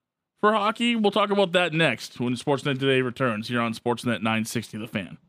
for hockey. We'll talk about that next when Sportsnet Today returns here on Sportsnet 960. The fan.